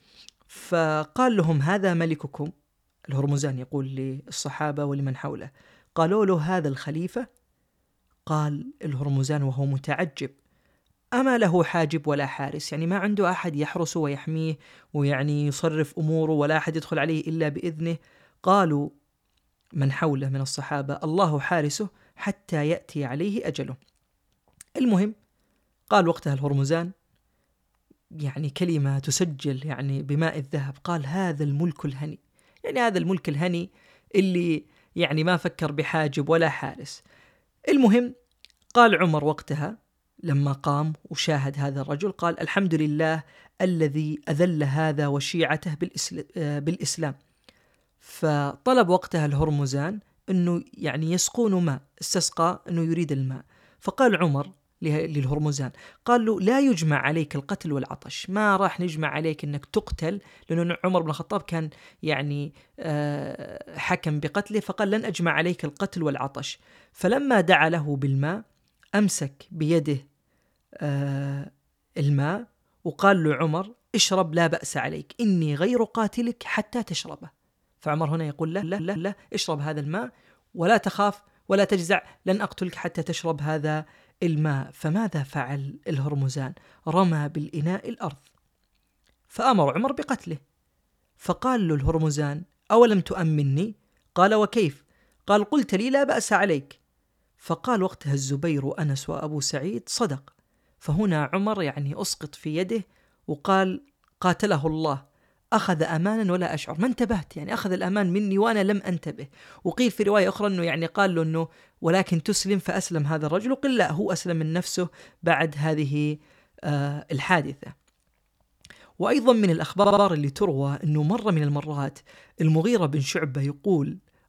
فقال لهم هذا ملككم الهرمزان يقول للصحابة ولمن حوله قالوا له هذا الخليفة قال الهرمزان وهو متعجب أما له حاجب ولا حارس؟ يعني ما عنده أحد يحرسه ويحميه ويعني يصرف أموره ولا أحد يدخل عليه إلا بإذنه؟ قالوا من حوله من الصحابة: الله حارسه حتى يأتي عليه أجله. المهم قال وقتها الهرمزان يعني كلمة تسجل يعني بماء الذهب، قال هذا الملك الهني. يعني هذا الملك الهني اللي يعني ما فكر بحاجب ولا حارس. المهم قال عمر وقتها لما قام وشاهد هذا الرجل قال الحمد لله الذي اذل هذا وشيعته بالاسلام. فطلب وقتها الهرمزان انه يعني يسقون ماء، استسقى انه يريد الماء. فقال عمر للهرمزان قال له لا يجمع عليك القتل والعطش، ما راح نجمع عليك انك تقتل، لانه عمر بن الخطاب كان يعني حكم بقتله، فقال لن اجمع عليك القتل والعطش. فلما دعا له بالماء امسك بيده آه الماء وقال له عمر اشرب لا باس عليك اني غير قاتلك حتى تشربه فعمر هنا يقول له اشرب هذا الماء ولا تخاف ولا تجزع لن اقتلك حتى تشرب هذا الماء فماذا فعل الهرمزان؟ رمى بالاناء الارض فامر عمر بقتله فقال له الهرمزان اولم تؤمني قال وكيف؟ قال قلت لي لا باس عليك فقال وقتها الزبير انس وابو سعيد صدق فهنا عمر يعني اسقط في يده وقال: قاتله الله اخذ امانا ولا اشعر، ما انتبهت يعني اخذ الامان مني وانا لم انتبه، وقيل في روايه اخرى انه يعني قال له انه ولكن تسلم فاسلم هذا الرجل وقل لا هو اسلم من نفسه بعد هذه الحادثه. وايضا من الاخبار اللي تروى انه مره من المرات المغيره بن شعبه يقول